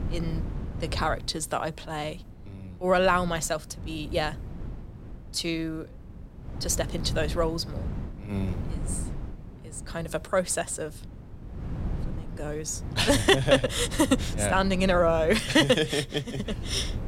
in the characters that i play mm. or allow myself to be yeah to to step into those roles more mm. is is kind of a process of flamingos yeah. standing in a row